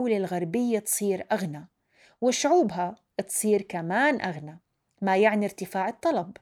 الغربية تصير أغنى، وشعوبها تصير كمان أغنى، ما يعني ارتفاع الطلب،